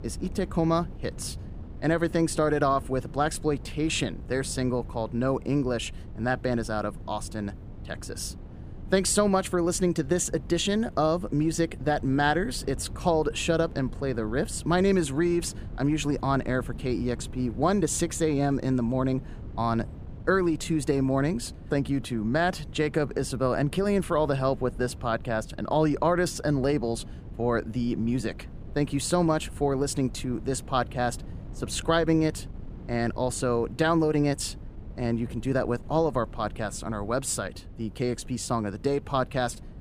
is itekoma hits and everything started off with Black blaxploitation their single called no english and that band is out of austin texas Thanks so much for listening to this edition of Music That Matters. It's called Shut Up and Play the Riffs. My name is Reeves. I'm usually on air for KEXP 1 to 6 a.m. in the morning on early Tuesday mornings. Thank you to Matt, Jacob, Isabel, and Killian for all the help with this podcast and all the artists and labels for the music. Thank you so much for listening to this podcast, subscribing it, and also downloading it and you can do that with all of our podcasts on our website the KXP song of the day podcast